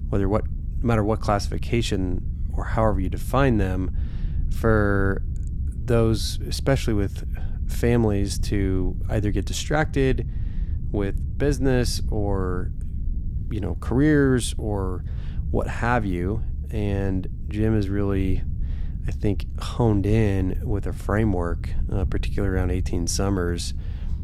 whether what no matter what classification or however you define them for those especially with families to either get distracted with business or you know careers or what have you. And Jim is really, I think, honed in with a framework, uh, particularly around 18 Summers,